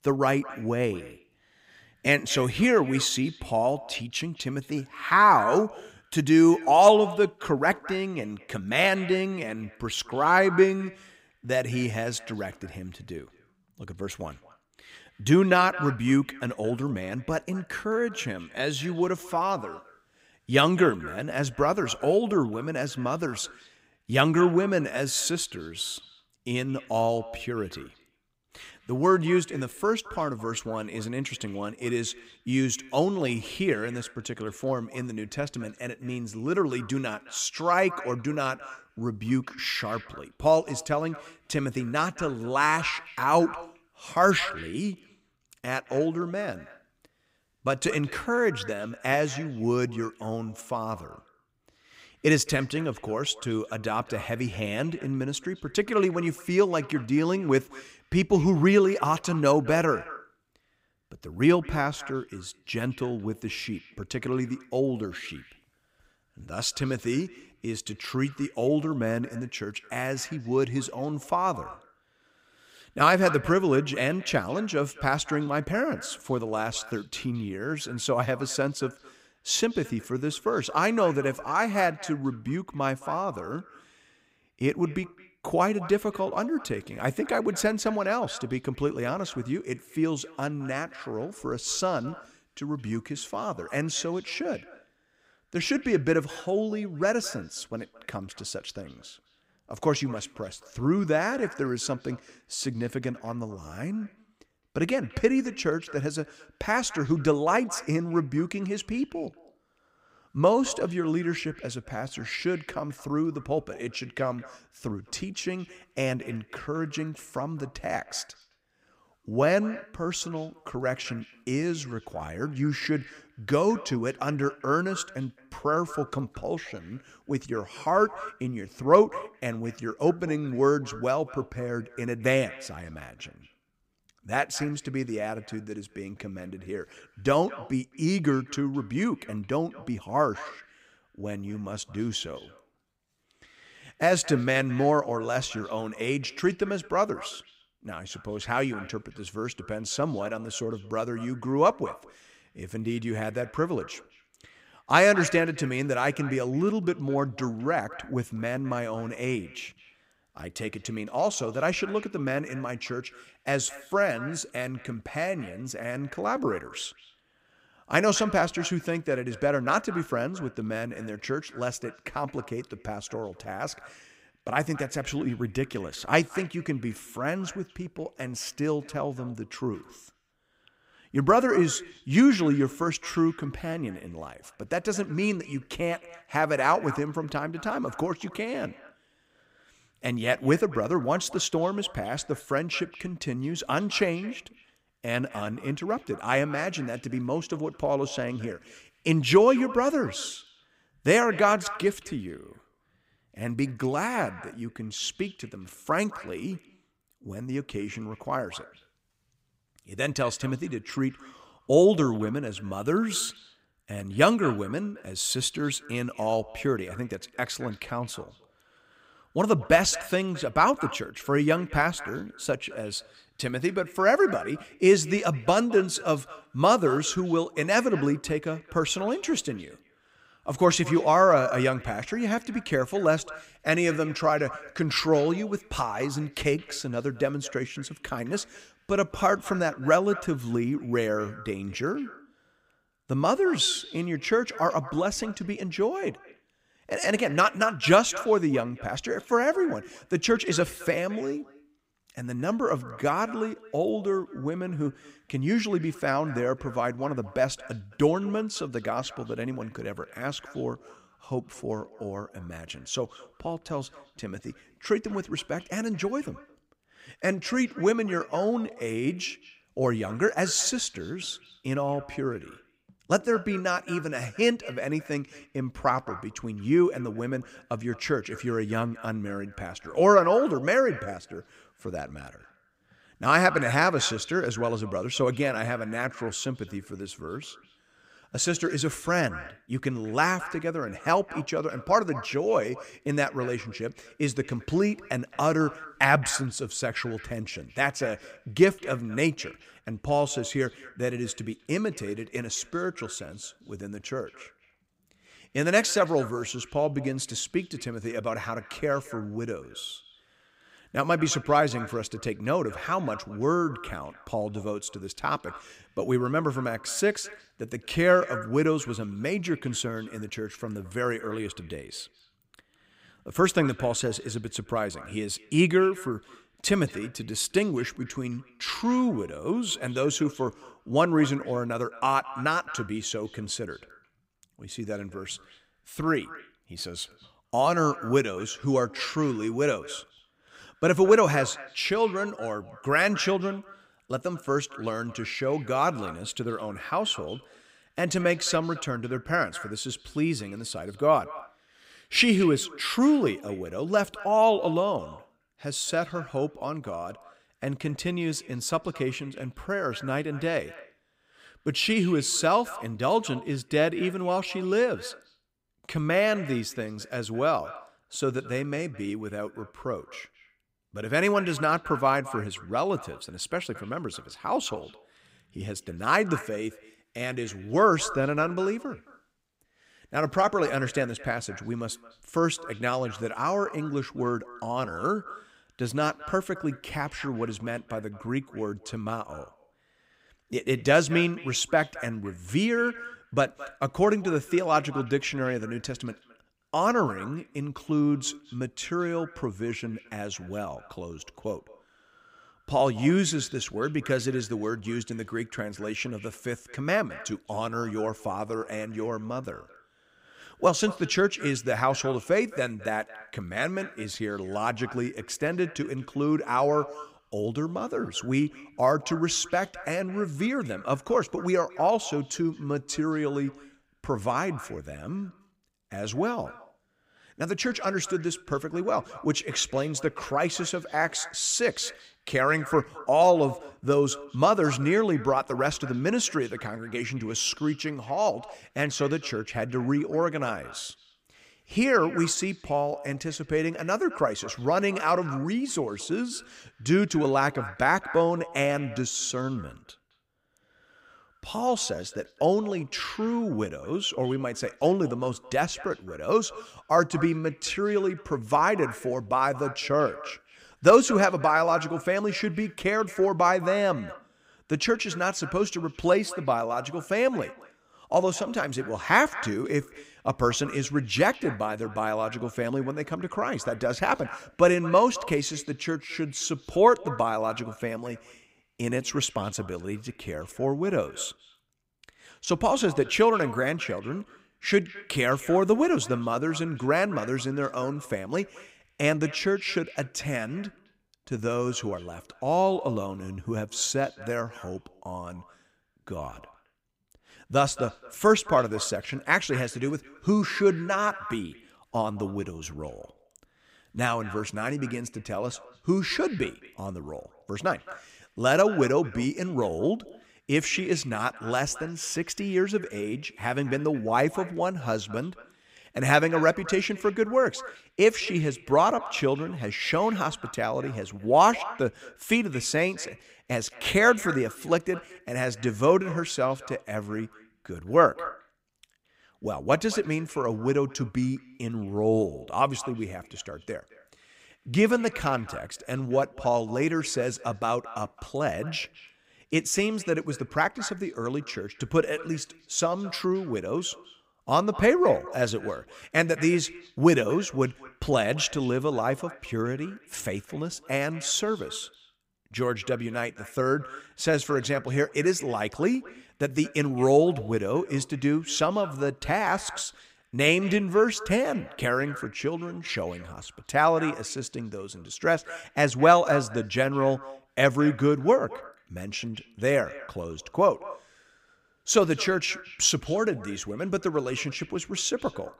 the right way. And so here we see Paul teaching Timothy how to do all of the correcting and commanding and prescribing that he has directed him to do. Look at verse 1. Do not rebuke an older man, but encourage him as you would a father, younger men as brothers, older women as mothers, younger women as sisters, in all purity. The word used in the first part of verse 1 is an interesting one. It is used only here in this particular form in the New Testament, and it means literally do not strike or do not rebuke sharply. Paul is telling Timothy not to lash out harshly at older men, but to encourage them as you would your own father. It is tempting of course to adopt a heavy hand in ministry particularly when you feel like you're dealing with people who really ought to know better. But the real pastor is gentle with the sheep, particularly the older sheep. And thus Timothy is to treat the older men in the church as he would his own father. Now I've had the privilege and challenge of pastoring my parents for the last 13 years and so I have a sense of Sympathy for this verse. I know that if I had to rebuke my father, it would be quite a difficult undertaking. I think I would send someone else, to be completely honest with you. It feels unnatural for a son to rebuke his father, and so it should. There should be a bit of holy reticence when it comes to such things. Of course, you must press through that if there is something significant on the line. But again, pity the church that has a pastor who delights in rebuking his people. Most of your leadership as a pastor should come through the pulpit, it should come through teaching and encouraging from the text. When personal correction is required, you should go to it under earnest and prayerful compulsion with your heart in your throat and with your opening words well prepared in advance, I imagine. That seems to be the attitude that is being commended here. Don't be eager to rebuke, and don't be harsh when you must do so. As to men more or less your own age, treat them as brothers. Now, I suppose how you interpret this verse depends somewhat on the sort of brother you grew up with, if indeed you had that privilege. I understand it to mean that I can be a little bit more direct with men my own age. I take it to mean also that I should look at the men in my church as friends and companions and collaborators. I know some pastors who think that it is better not to be friends with the men in their church, lest it complicate the pastoral task, but I think that's absolutely ridiculous. I think you can be friends with people and still tell them the truth. Your brother is usually your first true companion in life, but that doesn't mean that you can't have it out with him from time to time. Of course, you can. And yet with a brother, once the storm is passed, the friendship continues unchanged and uninterrupted. I imagine that to be most of what Paul is saying here. Enjoy your brothers. They are God's gift to you, and be glad that you can speak to them frankly, when the occasion requires it. He then tells Timothy to treat older women as mothers and younger women as sisters in all purity. I think that's excellent counsel. One of the best things about the church for a young pastor such as Timothy, but for everybody, is the abundance of mothers who will inevitably take a personal interest in you. Of course, if you are a young pastor, you have to be careful lest any of them try to control you with pies and cakes and other demonstrations of kindness. But apart from that relatively rare danger, the mothers in your church are a blessing to be enjoyed. And again, not, not just for the young pastor, for everyone. The church is a family, and the number of godly older women who can usually be found there provide one of the best adornments of the gospel that anyone could ever ask for, hope for, or imagine. So Paul tells Timothy treat them with respect and enjoy them. And treat women your own age or younger as sisters in all purity. Let there be not even a hint of anything improper between you and the women of your church if you're a young unmarried pastor or an older married pastor, for that matter. Now, I happen to have a sister as well as a brother, so again, I have a natural sympathy for this verse. A sister is a friend. You can laugh together and help each other. And part of the joy in that relationship is the complete and utter absence of sexual tension. That's a gift of nature. And Paul says here that it is to be imitated in a spiritual sense within the church. In the next several verses, Paul begins to speak to Timothy about how to care for widows. Now, it might be surprising for us to take note of how much word count Paul devotes to this topic, but we remember from Acts 6 that the care of widows was a major concern in the church from the very earliest of days. The first thing that Paul says is a bit surprising. He is eager for Timothy to distinguish between true widows and those who, for one reason or another, ought not to be so considered. We see that in verse 3. He says, Honor widows who are truly widows. But if a widow has children or grandchildren, let them first learn to show godliness to their own household and to make some return to their parents, for this is pleasing in the sight of God. She who is truly a widow, left all alone, has set her hope on God and continues in supplications and prayers night and day. But she who is self indulgent is dead even while she lives. Command these things as well, so that they may be without reproach. But if anyone does not provide for his relatives, and especially for members of his household, he has denied the faith and is worse than an unbeliever. Now, to properly understand this passage, we must first acknowledge that our English word honor does not perfectly capture what is meant by the Greek word timao. It does mean respect and revere, but according to the Theological Dictionary of the New Testament, Honoring includes material provision as well. closed quote. Paul uses this word because it is the word used in the Greek translation of the fifth commandment to honor your father and your mother. Well, since the church is the household of faith, then that commandment is here logically extended to include our older mothers. We are to respect and revere them, of course, but we are also to materially provide for them. As well. Now, the church understood this perfectly well, which explains the crisis of Acts 6. Caring for all of those mothers nearly brought the rest of the ministry of the congregation to a screeching halt, and so the church had to reorganize. Here we see Paul anticipating another crisis, running out of resources due to a lack of backbone and discernment. Paul says that only true widows, or we might say only the most desperate widows, are to be materially provided for by the church. Those who have a biological family should be cared for by them. The church is not supposed to replace the biological family, although sometimes it will have to if a person is rejected by their biological family when they come to Christ. That does happen. But in most cases, the church should support the biological family in its responsibility to care for widows. So Paul says that children and grandchildren should care for the widows, the mothers and grandmothers in their own family, and the church should attend to those who are left all alone and who have set their hope on God. Thus the first part of this section actually has to do with who should not be on the widows' roll. Now in verse 9 he begins to tell us who should be on the roll. Verse 9. Let a widow be enrolled if she is not less than 60 years of age, having been the wife of one husband, and having a reputation for good works. If she has brought up children, has shown hospitality, has washed the feet of the saints, has cared for the afflicted, and has devoted herself to every good work. Well, what does it mean for a widow to be enrolled? Obviously, we have to start there. Given the context and what Paul later says about a pledge, it seems that it was the practice of the early church to put at least some true widows on the payroll, as it were, and that these widows would pledge to live a life of purity, faithfulness, and service. George W. Knight III says, for example, here it is likely that the enrolled widow is to do some of the tasks named in verse 10 caring for children showing hospitality assisting those in distress as well as the general every good work mentioned there closed quote so the church supported these women but the relationship was reciprocal